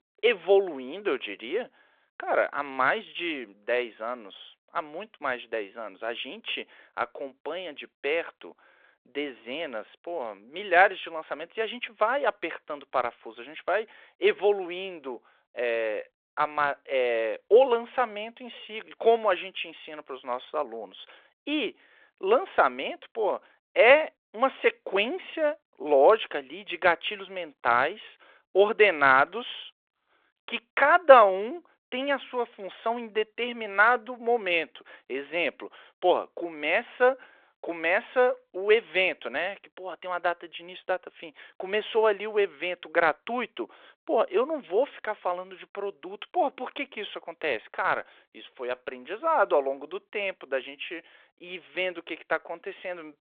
evoluindo, eu diria. Cara, há mais de 10 anos, há muito mais de 10 anos. A gente acompanha de perto dezenas, porra, milhares de lançamentos, e a gente vai apertando parafuso, a gente vai evoluindo é, a, é, o lançamento em si, como a gente ensina para os nossos alunos. E lançamento, pô, é uma sequência lógica ali de gatilhos mentais ordenados que cada um tem a sua função em determinado momento. Exemplo, pô, começa Começa o evento, né? Que porra, tem uma data de início, data fim. Começou ali o evento gratuito. Porra, eu não vou ficar falando de produto. Porra, por que, que isso acontece? Cara, isso foi aprendizado ao longo do tempo da gente ir vendo o que está que acontecendo.